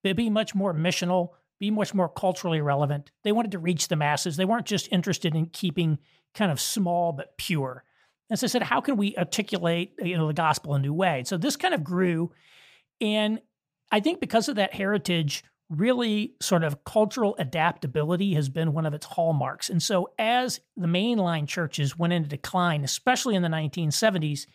but be much more missional be much more culturally relevant they wanted to reach the masses they weren't just interested in keeping kind of small but pure and so i said how can we articulate you know, the gospel in a new way so this kind of grew and i think because of that heritage really sort of cultural adaptability has been one of its hallmarks and so as the mainline churches went into decline especially in the 1970s